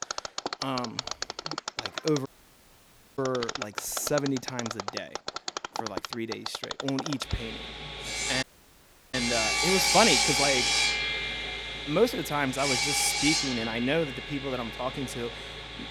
um, like over like seventy times a day, for like three days straight on each painting, and uh, it was funny because like most of the times I was just speaking, and I know that the people that I'm talking to,